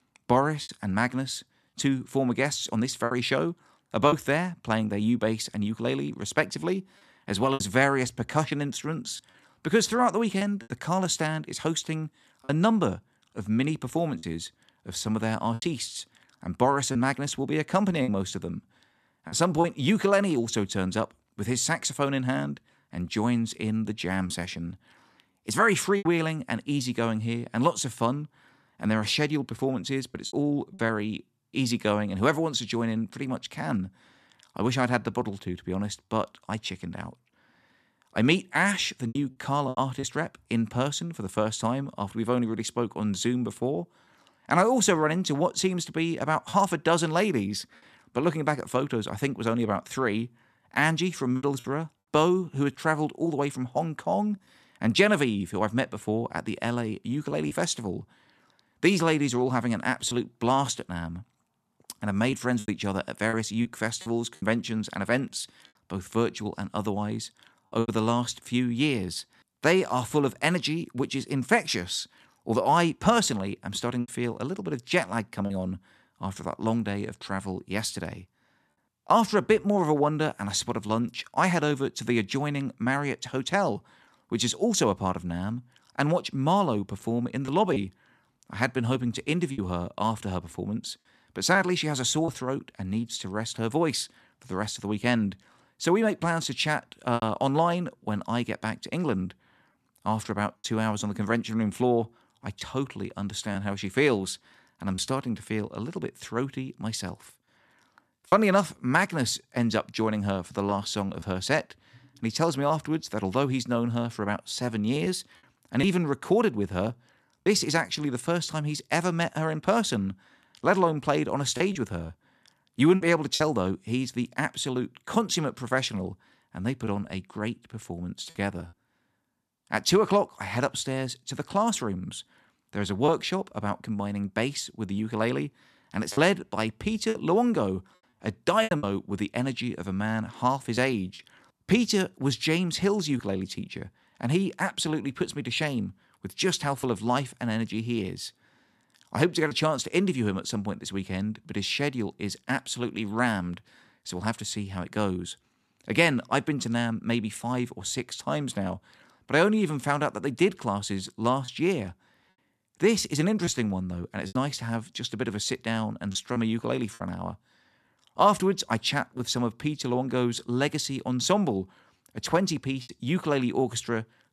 Boris and Magnus, two former guests on this very show, are both there playing their U-bass and ukulele, respectively. As well as various percussion instruments, because throughout the weekend, the Carla Stand is hosting a number of mini performances of some of their artists, and Boris and Magnus will be accompanying most of them. At some point, Ukuleni also turns up with his saxophone in hand and joins in the jam session. It's very freewheeling and easygoing here, and lots of fun, and there are scheduled performances, but it's all very easygoing, and whoever wants to join in pretty much can. I wish I'd had the bottle too, to be honest, but I chickened out. I meet Ash, the new Carla artist rep, in person for the first time after we've only really spoke on Zoom before, and I also run into what seems to be about half a dozen ladies, but looking back at photos, I think it was only about three: Angie from Middlesbrough, Bo, who had travelled all the way from Hong Kong, and Genevieve, who I've met before at the LA Ukulele Festival. These ladies are all having an absolute blast at Nam. And have made friends with each other at various Uke festivals, conventions, and events, both virtual and otherwise, over the last few years. They are full of energy, which is infectious, although I personally am starting to feel a little bit of jet lag coming on after that long day of travel yesterday. After a bit more of a wonder and a spot of lunch, I head over to the adjoining Marriott Hotel, which is also a part of NAM, and watch Marlowe perform in the lobby. I had been hoping to interview her after her performance. But sadly, she has a sore throat and needs to rest her voice for the rest of the weekend. So we make plans to chat uh, online when I get back to England. After about two hours on the convention room floor, I totally understand how she feels, and I'm starting to feel a little bit throaty myself. Funnily enough, Magnus ends up joining her for the last song of her set, and he tells me afterwards that although he's known her for about seven years and even recorded with her, this is actually the first time he's ever met her in person. Let alone played on a stage with her. You wouldn't be able to tell, though, he's the absolute consummate professional, and they put on a great performance together. At two o'clock, I head upstairs to the classrooms. There is a workshop about combining bass with the ukulele, and it's led by Peter Luongo, a dynamo with the energy of a man half his age. Peter was James Hill's ukulele teacher, and he absolutely puts me to shame with just how full of life and energy he is. I hope to get a chance to interview him at some point this weekend, but his schedule is absolutely rammed, so we'll have to see how it goes. Again, I've been to Nam maybe 5 or 6 times now, but I only even found out that they did classes last year. This is an interesting one though, and it's nice to have just a bit of a sit down and strum a ukulele for an hour. Afterwards, I chat with some of Peter Longo's Legacy Ensemble, a 20-piece ukulele orchestra